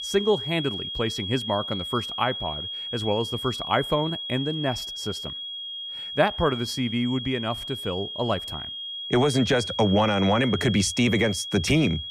single handedly placing his mark on the first iPod as well as the first iPhone and the Nest system. That part of the CV would be enough to fill a lifetime. It wasn't just a one on one, but it could be Steve against the team